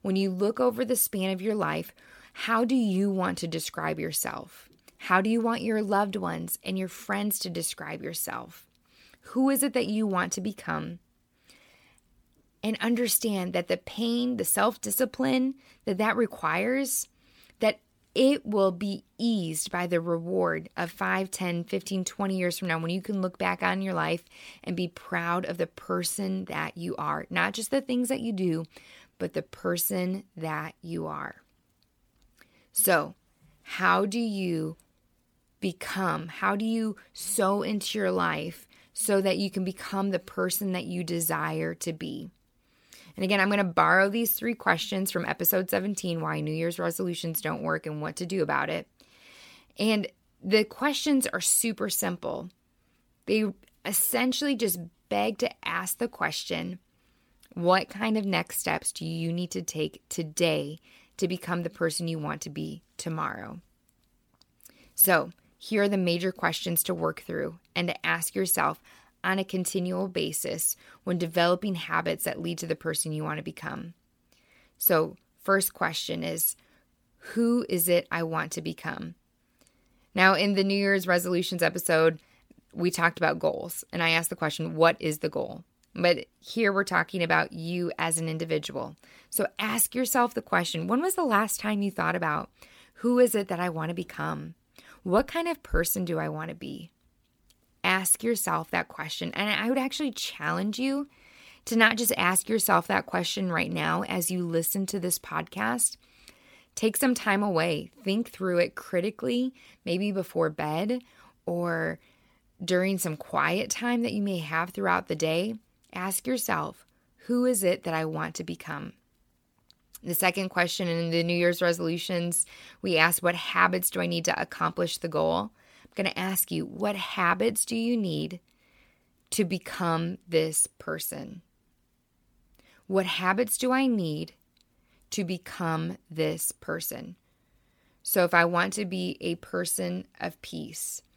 when you look over the span of your life, how do you want to describe yourself? How do you want your loved ones and your friends to describe yourself? Who is it that you want to become? And understand that the pain, the self discipline that that requires, that it will be eased by the reward of 5 10 15 20 years from now when you can look back on your life and be proud of the person that you are not just the things that you do but the person that you are so how do you become how do you sew into your life so that you can become the person that you desire to be and again, I'm going to borrow these three questions from episode 17 why New Year's resolutions don't work and what to do about it. And the questions are super simple. They essentially just beg to ask the question what kind of next steps do you need to take today to become the person you want to be tomorrow? So here are the major questions to work through and to ask yourself. On a continual basis, when developing habits that lead to the person you want to become. So, first question is Who is it I want to become? Now, in the New Year's resolutions episode, we talked about goals and I asked the question, What is the goal? But here we're talking about you as an individual. So, ask yourself the question When was the last time you thought about who is it that I want to become? What kind of person do I want to be? Ask yourself that question. And I would actually challenge you to not just ask yourself that question right now as you listen to this podcast. Take some time away. Think through it critically, maybe before bed or during some quiet time that you may have throughout the day. Ask yourself, who is it that I want to become? The second question in the New Year's resolutions, we ask, what habits do I need to accomplish the goal? I'm going to ask you what habits do you need to become this person? What habits do I need to become this person? So, if I want to be a person of peace,